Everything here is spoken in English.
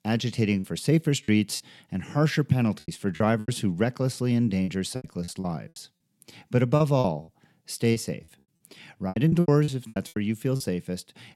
agitating for safer streets and harsher penalties for drivers who recklessly endanger cyclists' lives. But above all, stay safe. Ride indoors if that's where you feel safest,